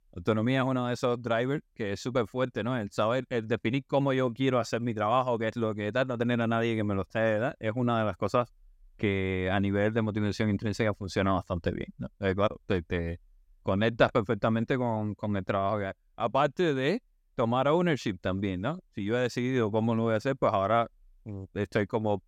Autonomía es uno de esos drivers que es súper fuerte, ¿no? El saber, el definir cómo yo quiero hacer mi trabajo, qué es lo que está, no tener a nadie que me lo esté, ¿verdad? Es una de las cosas que a nivel de motivación intrínseca funciona bastante bien, ¿no? Entonces, claro, te, te conectas perfectamente con, con el trabajo que hay. Aparte de tomar ownership también, ¿no? Si yo he decidido cómo lo voy a hacer, pues ahora estoy como.